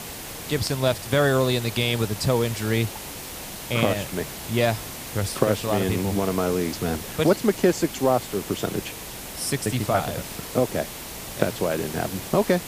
Gibson left very early in the game with a toe injury. And, crushed me, yeah. Crushed, crushed a lot me of in one of my leagues, man. But What's he, McKissick's roster percentage? Sixty-five. 65%. Okay, yeah. that's why I didn't have him. Okay